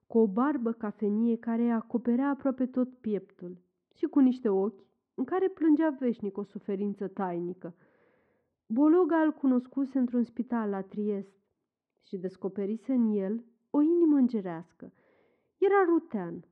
cu o barbă ca fenie care acoperea aproape tot pieptul și cu niște ochi în care plângea veșnic o suferință tainică. Bologa îl cunoscuse într-un spital la Triest și descoperise în el o inimă îngerească. Era rutean,